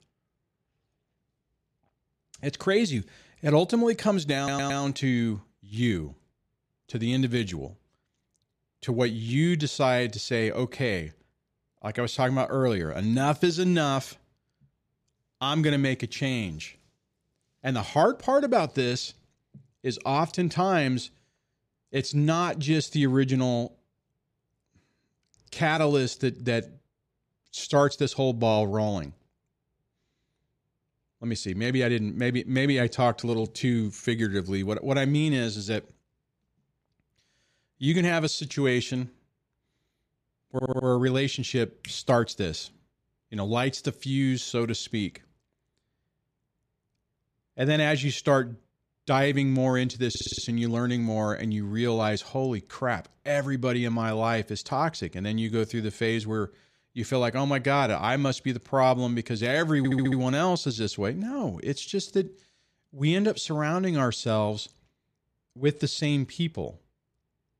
It's crazy. It ultimately comes down to you, to the individual, to what you decide to say, okay, like I was talking about earlier, enough is enough. I'm going to make a change. And the hard part about this is oftentimes it's not just the original catalyst that, that starts this whole ball rolling. Let me see. Maybe I didn't. Maybe, maybe I talked a little too figuratively. What, what I mean is, is that you can have a situation where a relationship starts this, you know, lights the fuse, so to speak. And then as you start diving more into this and you're learning more and you realize, holy crap, everybody in my life is toxic. And then you go through the phase where you feel like, oh my God, I must be the problem because everyone else is this way. No, it's just that we end up surrounding ourselves with the same people.